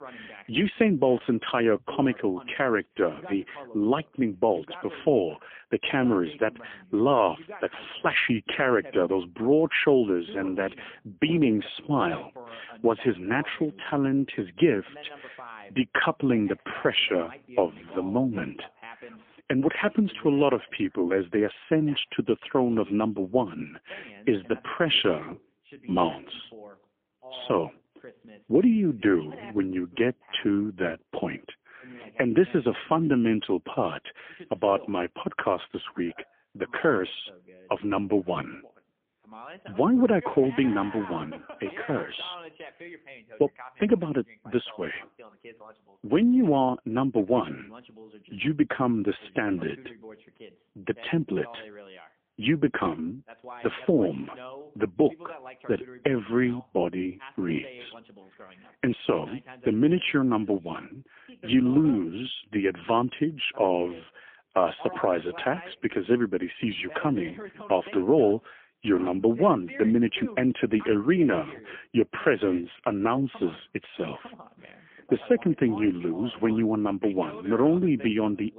Usain Bolt's entire comical character, the lightning bolt before the cameras, that laugh, that flashy character, those broad shoulders and that beaming smile, was his natural talent, his gift, decoupling the pressure of the moment. And what happens to a lot of people as they ascend to the throne of number one is the pressure mounts. So, what do you do when you get to that point? And this is a fundamental part about my podcast this week, The Curse of Number One. Why would I call being number one a curse? Well, think about it this way when you are number one, you become the standard, the template, you become the form, the book that everybody reads. And so, the minute you're number one, you lose the advantage of uh, surprise attacks because everybody sees you coming. After all, you're number one. The minute you enter the arena, your presence announces itself. The second thing you lose when you are number one, not only beyond the